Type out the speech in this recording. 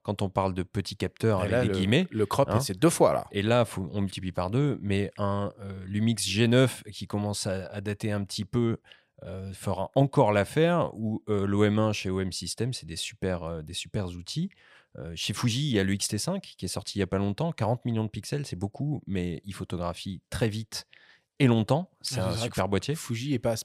quand on parle de petits capteurs. Avec là, des le, guillemets, le crop, hein. c'est deux fois. là. Et là, faut, on multiplie par deux, mais un euh, l'Umix G9 qui commence à, à dater un petit peu euh, fera encore l'affaire, ou euh, l'OM1 chez OM System, c'est des super, euh, des super outils. Euh, chez Fuji il y a le xt 5 qui est sorti il n'y a pas longtemps 40 millions de pixels c'est beaucoup mais il photographie très vite et longtemps c'est mais un c'est super fu- boîtier Fuji n'est pas